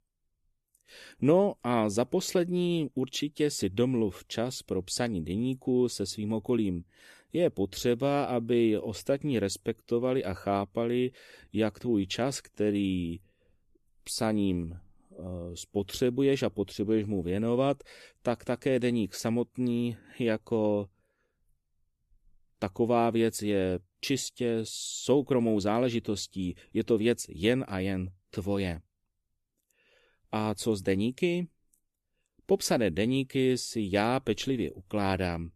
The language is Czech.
No a za poslední určitě si domluv čas pro psaní deníku se svým okolím. Je potřeba, aby ostatní respektovali a chápali, jak tvůj čas, který psaním spotřebuješ a potřebuješ mu věnovat, tak také deník samotný jako taková věc je čistě soukromou záležitostí, je to věc jen a jen tvoje. A co z deníky? Popsané deníky si já pečlivě ukládám.